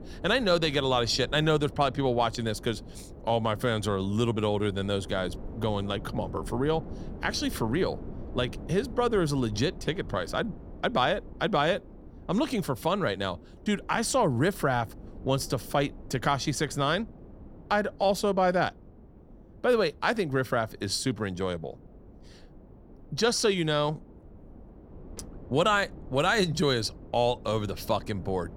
And I know they get a lot of shit. And I know there's probably people watching this because all my fans are a little bit older than those guys. Going like, come on, bro, for real? Actually, for real? Like his brother is a legit ticket price. I'd I'd buy it. I'd buy it. I'm looking for fun right now, dude. I saw Riffraff wants to fight Takashi Six Nine. I'd also buy that. By the way, I think Riff Raff is super enjoyable. Just so you know, what I what I enjoy is all over the fucking board.